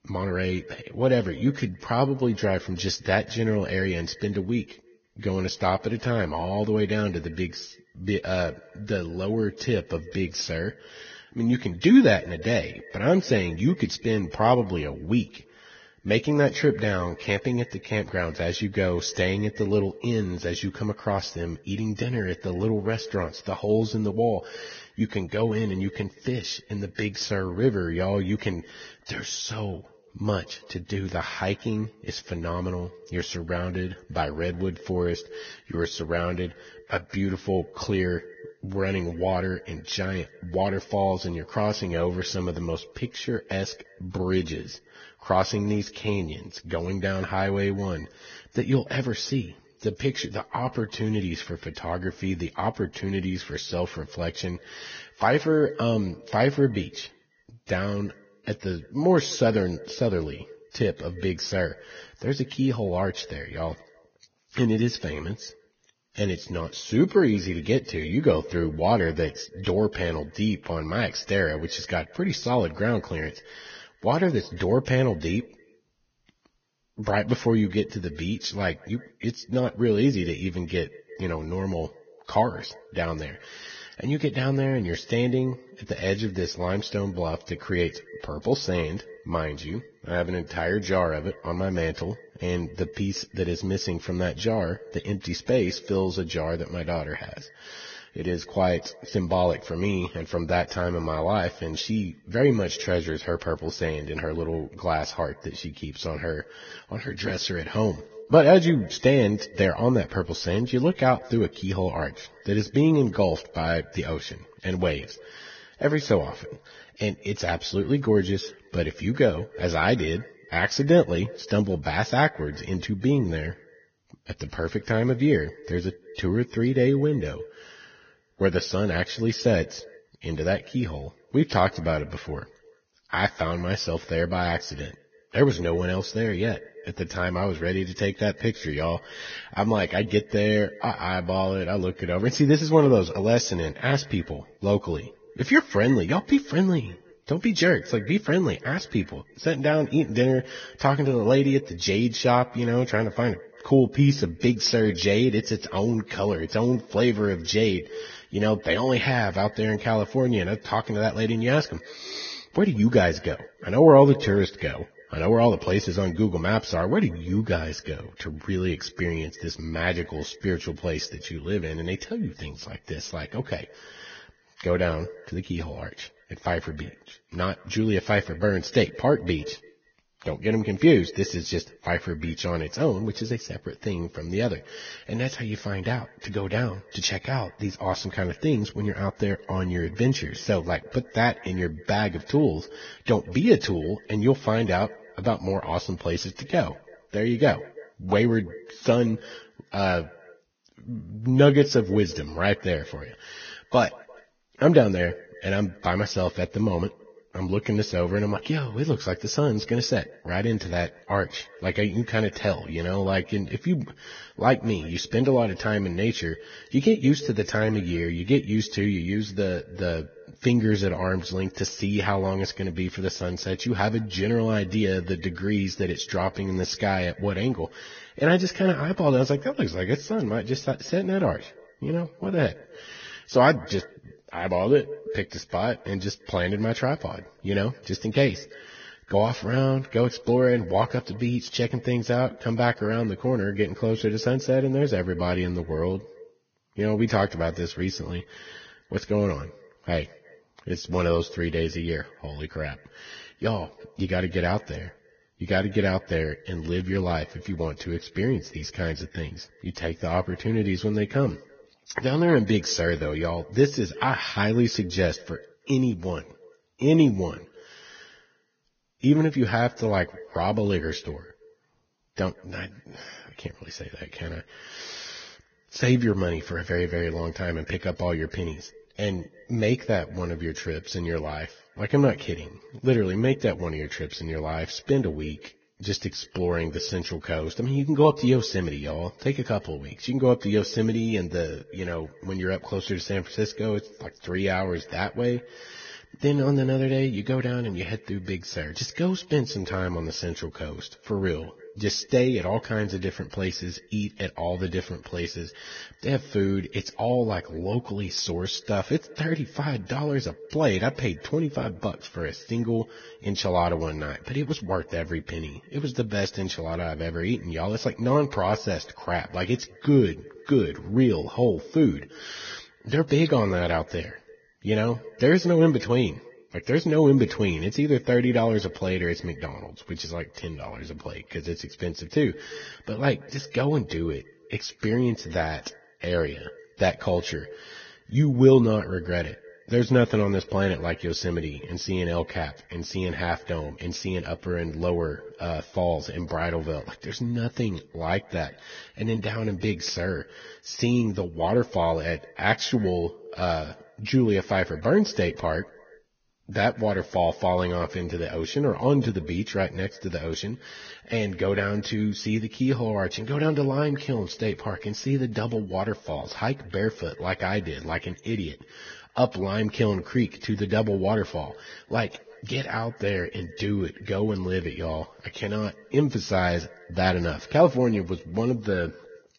Monterey, whatever, you could probably drive from just that general area and spend a week going a stop at a time all the way down to the big uh the lower tip of Big Sur. I mean, you can do that in a day, but I'm saying you could spend probably a week making that trip down camping at the campgrounds as you go staying at the little inns as you come across them eating dinner at the little restaurants the holes in the wall you can go in and you can fish in the big sur river y'all you can there's so much to do the hiking is phenomenal you're surrounded by redwood forest you're surrounded by beautiful clear running water and giant waterfalls and you're crossing over some of the most picturesque bridges, crossing these canyons, going down Highway One, that you'll ever see. The picture, the opportunities for photography, the opportunities for self-reflection. Pfeiffer um Pfeiffer Beach, down at the more southern southerly tip of Big Sur. There's a keyhole arch there, y'all. And it is famous. And it's not super easy to get to. You go through water that's door panel deep on my Xterra, which has got pretty solid ground clearance. Water that's door panel deep right before you get to the beach. Like you, it's not real easy to even get you know normal cars down there. And you get down there, and you're standing at the edge of this limestone bluff that creates purple sand. Mind you, I have an entire jar of it on my mantle and the piece that is missing from that jar the empty space fills a jar that my daughter has it is quite symbolic for me and from that time in my life and she very much treasures her purple sand in her little glass heart that she keeps on her on her dresser at home but as you stand there on that purple sand you look out through a keyhole arch that is being engulfed by the ocean and waves every so often and it's absolutely gorgeous but if you go as i did Accidentally stumble bass backwards into being there at the perfect time of year. There's a two or three day window where the sun actually sets into that keyhole. We've talked about it before. I found myself there by accident. There was no one else there yet at the time I was ready to take that picture, y'all. I'm like, I get there, I eyeball it, I look it over. And see, this is one of those a lesson in ask people locally if you're friendly, y'all be friendly don't be jerks like be friendly ask people sitting down eating dinner talking to the lady at the jade shop you know trying to find a cool piece of big sir jade it's its own color its own flavor of jade you know they only have out there in california you know talking to that lady and you ask them where do you guys go i know where all the tourists go i know where all the places on google maps are where do you guys go to really experience this magical spiritual place that you live in and they tell you things like this like okay go down to the keyhole arch at Pfeiffer Beach, not Julia Pfeiffer Burns State Park Beach. Don't get them confused. This is just Pfeiffer Beach on its own, which is a separate thing from the other. And that's how you find out to go down to check out these awesome kind of things when you're out there on your adventures. So, like, put that in your bag of tools. Don't be a tool, and you'll find out about more awesome places to go. There you go. Wayward Sun uh, nuggets of wisdom right there for you. But I'm down there and i'm by myself at the moment i'm looking this over and i'm like yo it looks like the sun's gonna set right into that arch like I, you kind of tell you know like in, if you like me you spend a lot of time in nature you get used to the time of year you get used to you use the the fingers at arms length to see how long it's gonna be for the sunset you have a general idea of the degrees that it's dropping in the sky at what angle and i just kind of eyeballed it i was like that looks like a sun might just set in that arch you know what the heck so i just eyeballed it Picked a spot and just planted my tripod, you know, just in case. Go off around, go exploring, walk up the beach, checking things out, come back around the corner, getting closer to sunset, and there's everybody in the world. You know, we talked about this recently. What's going on? Hey, it's one of those three days a year. Holy crap. Y'all, you got to get out there. You got to get out there and live your life if you want to experience these kinds of things. You take the opportunities when they come. Down there in Big Sur, though, y'all, this is, I highly suggest for anyone, anyone, even if you have to like rob a liquor store, don't, I, I can't really say that, can I? Save your money for a very, very long time and pick up all your pennies and make that one of your trips in your life. Like, I'm not kidding. Literally, make that one of your trips in your life. Spend a week. Just exploring the central coast. I mean, you can go up to Yosemite, y'all. Take a couple of weeks. You can go up to Yosemite and the, you know, when you're up closer to San Francisco, it's like three hours that way. Then on another day, you go down and you head through Big Sur. Just go spend some time on the central coast for real. Just stay at all kinds of different places, eat at all the different places. They have food. It's all like locally sourced stuff. It's $35 a plate. I paid $25 bucks for a single enchilada one night, but it was worth every penny. It was the best enchilada I've ever eaten, y'all. It's like non processed crap. Like it's good, good, real whole food. They're big on that out there. You know, there is no in between. Like there's no in between. It's either thirty dollars a plate or it's McDonald's, which is like ten dollars a plate because it's expensive too. But like, just go and do it. Experience that area, that culture. You will not regret it. There's nothing on this planet like Yosemite and seeing El Cap and seeing Half Dome and seeing Upper and Lower uh, Falls in Bridalveil. Like there's nothing like that. And then down in Big Sur, seeing the waterfall at actual uh, Julia Pfeiffer Burn State Park. That waterfall falling off into the ocean or onto the beach right next to the ocean, and go down to see the Keyhole Arch and go down to Limekiln State Park and see the double waterfalls. Hike barefoot, like I did, like an idiot, up Limekiln Creek to the double waterfall. Like, get out there and do it. Go and live it, y'all. I cannot emphasize that enough. California was one of the